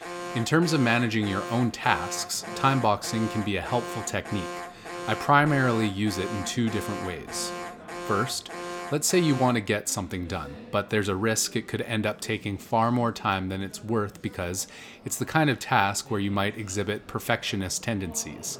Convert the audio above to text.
In terms of managing your own tasks, time boxing can be a helpful technique. I primarily use it in two different ways. First, let's say you want to get something done, but there's a risk it could end up taking far more time than it's worth because it's the kind of task where you might exhibit perfectionist tendencies.